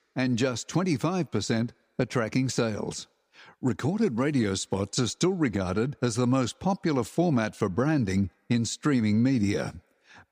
and just 25% are tracking sales. Recorded radio spots are still regarded as the most popular format for branding in streaming media.